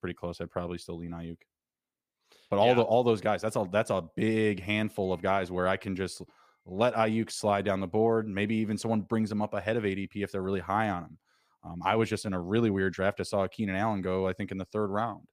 pretty close. I'd probably still lean Ayuk. But yeah. all the all those guys, that's all. That's a big handful of guys where I can just. Let Ayuk slide down the board. Maybe even someone brings them up ahead of ADP if they're really high on him. Um, I was just in a really weird draft. I saw Keenan Allen go, I think, in the third round